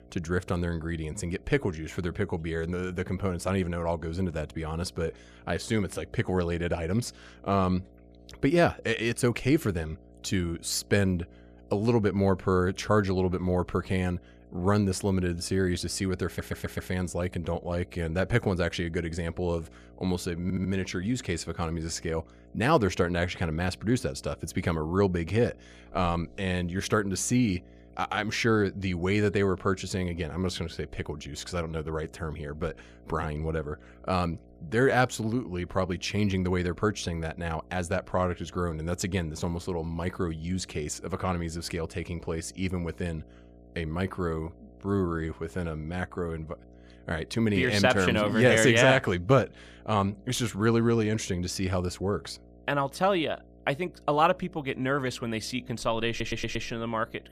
to drift on their ingredients and get pickle juice for their pickle beer and the, the components i don't even know it all goes into that to be honest but i assume it's like pickle related items um, but yeah it, it's okay for them to spend a little bit more per charge, a little bit more per can, run this limited series to see what their fans like and don't like. And that pick one's actually a good example of almost a miniature use case of economies of scale. Now they're starting to actually kind of mass produce that stuff. It's become a real big hit. Um, and you're starting to see, I- I'm sure the way that they were purchasing, again, I'm just going to say pickle juice because I don't know the right term here, but brine, whatever. Um, they're absolutely probably changing the way they're purchasing that now as that product has grown and that's again this almost little micro use case of economies of scale taking place even within a micro brewery within a macro invi- all right too many the M terms. over terms yes there, exactly yeah. but um, it's just really really interesting to see how this works and i'll tell you i think a lot of people get nervous when they see consolidation in the market